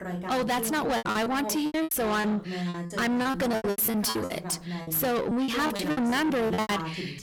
Oh, that's not what I want to hear, so I'm, I'm not gonna listen to it. So we have to remember that